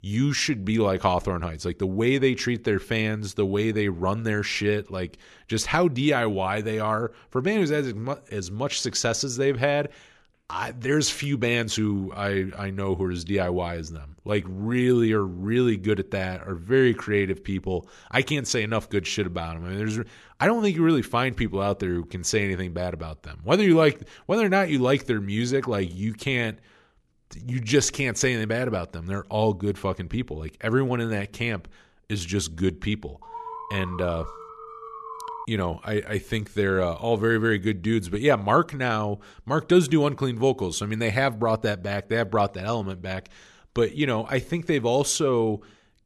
You should be like Hawthorne Heights, like the way they treat their fans, the way they run their shit, like just how DIY they are. For a band who's as as much success as they've had, I, there's few bands who I I know who are as DIY as them. Like really are really good at that, are very creative people. I can't say enough good shit about them. I, mean, there's, I don't think you really find people out there who can say anything bad about them. Whether you like whether or not you like their music, like you can't. You just can't say anything bad about them. They're all good fucking people. Like, everyone in that camp is just good people. And, uh, you know, I, I think they're uh, all very, very good dudes. But yeah, Mark now, Mark does do unclean vocals. So, I mean, they have brought that back. They have brought that element back. But, you know, I think they've also